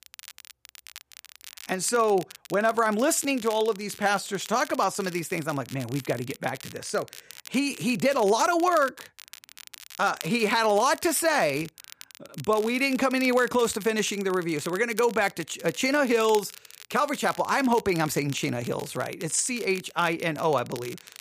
And so, whenever I'm listening to all of these pastors talk about some of these things, I'm like, "Man, we've got to get back to this." So, he he did a lot of work. Uh, he had a lot to say, but we didn't come anywhere close to finishing the review. So, we're going to go back to Ch- uh, Chino Hills Calvary Chapel. I'm hoping I'm saying Chino Hills right. It's C H I N O, I believe.